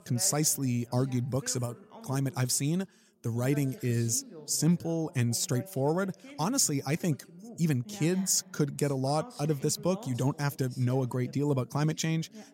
concisely argued books about climate I've seen. The writing is simple and straightforward. Honestly, I think even kids could get a lot out of this book. You don't have to know a great deal about climate change,